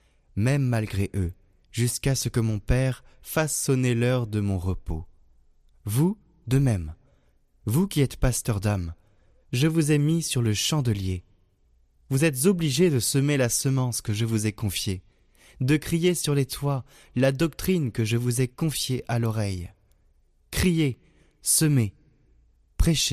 même malgré eux, jusqu'à ce que mon père fasse sonner l'heure de mon repos. Vous, de même, vous qui êtes pasteur d'âme, je vous ai mis sur le chandelier. Vous êtes obligé de semer la semence que je vous ai confiée, de crier sur les toits la doctrine que je vous ai confiée à l'oreille. Criez, semez,